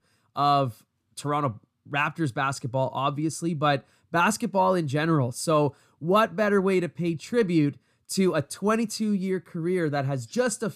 of Toronto Raptors basketball obviously but basketball in general so what better way to pay tribute to a 22 year career that has just